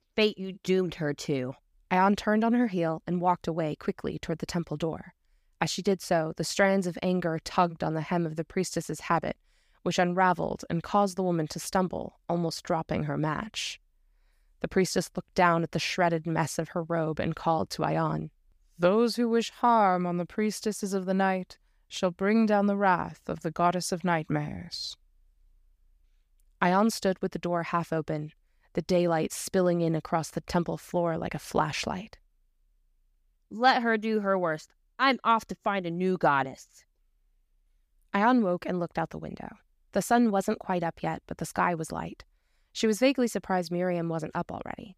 fate you doomed her to. Aeon turned on her heel and walked away quickly toward the temple door. As she did so, the strands of anger tugged on the hem of the priestess's habit, which unraveled and caused the woman to stumble, almost dropping her match. The priestess looked down at the shredded mess of her robe and called to Aion. Those who wish harm on the priestesses of the night shall bring down the wrath of the goddess of nightmares. Aion stood with the door half open, the daylight spilling in across the temple floor like a flashlight. Let her do her worst. I'm off to find a new goddess. Aion woke and looked out the window. The sun wasn't quite up yet, but the sky was light. She was vaguely surprised Miriam wasn't up already.